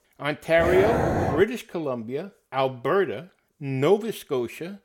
Ontario, British Columbia, Alberta, Nova Scotia,